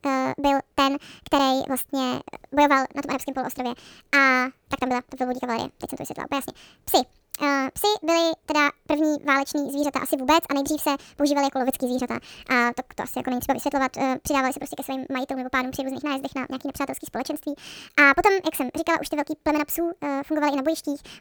byl ten, který vlastně bojoval na tom arabském poloostrově. A tak tam byla, to byl díka Teď jsem to vysvětla úplně jasně. Psi. Psy uh, psi byli teda první válečný zvířata asi vůbec a nejdřív se používaly jako lovecký zvířata. A to, to, asi jako není třeba vysvětlovat. Přidávali se prostě ke svým majitelům nebo pánům při různých nájezdech na nějaký nepřátelský společenství. A potom, jak jsem říkala, už ty velký plemena psů fungovaly i na bojištích.